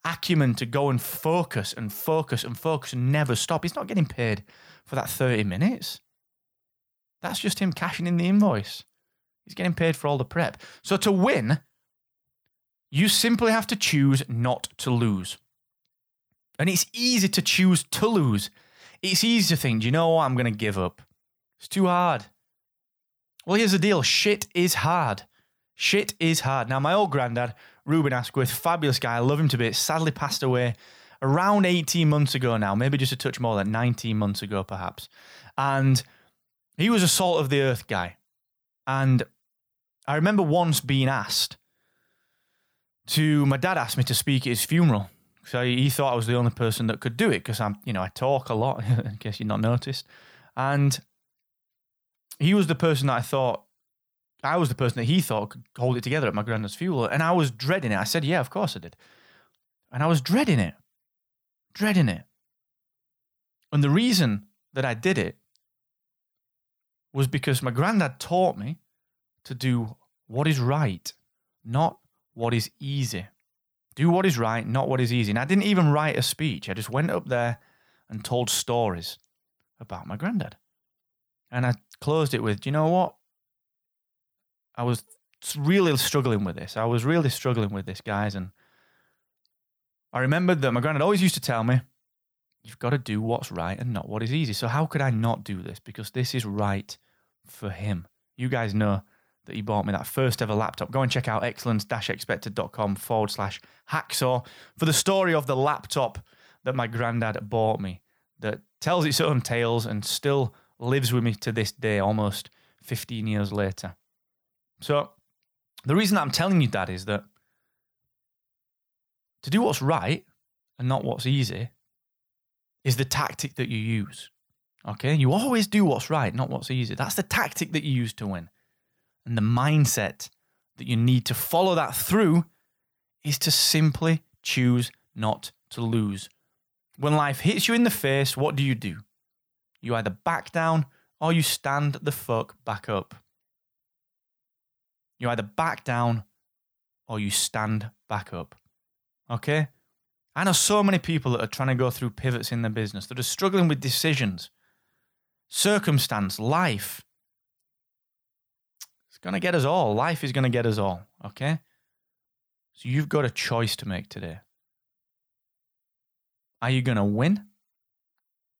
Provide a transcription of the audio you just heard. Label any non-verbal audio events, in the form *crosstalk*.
acumen to go and focus and focus and focus and never stop. He's not getting paid for that 30 minutes. That's just him cashing in the invoice. He's getting paid for all the prep. So to win, you simply have to choose not to lose. And it's easy to choose to lose. It's easy to think, do you know what? I'm going to give up. It's too hard. Well, here's the deal. Shit is hard. Shit is hard. Now, my old granddad, Ruben Asquith, fabulous guy, I love him to bits, sadly passed away around 18 months ago now, maybe just a touch more than like 19 months ago, perhaps. And he was a salt of the earth guy. And I remember once being asked to, my dad asked me to speak at his funeral. So he thought I was the only person that could do it because I'm, you know, I talk a lot. *laughs* in case you have not noticed, and he was the person that I thought I was the person that he thought could hold it together at my granddad's funeral, and I was dreading it. I said, "Yeah, of course I did," and I was dreading it, dreading it. And the reason that I did it was because my granddad taught me to do what is right, not what is easy. Do what is right, not what is easy. And I didn't even write a speech. I just went up there and told stories about my granddad. And I closed it with, Do you know what? I was really struggling with this. I was really struggling with this, guys. And I remembered that my granddad always used to tell me, You've got to do what's right and not what is easy. So, how could I not do this? Because this is right for him. You guys know that he bought me that first ever laptop. Go and check out excellence-expected.com forward slash hacksaw for the story of the laptop that my granddad bought me that tells its own tales and still lives with me to this day, almost 15 years later. So the reason that I'm telling you that is that to do what's right and not what's easy is the tactic that you use, okay? You always do what's right, not what's easy. That's the tactic that you use to win. And the mindset that you need to follow that through is to simply choose not to lose. When life hits you in the face, what do you do? You either back down or you stand the fuck back up. You either back down or you stand back up. Okay? I know so many people that are trying to go through pivots in their business that are struggling with decisions, circumstance, life. It's going to get us all. Life is going to get us all. Okay? So you've got a choice to make today. Are you going to win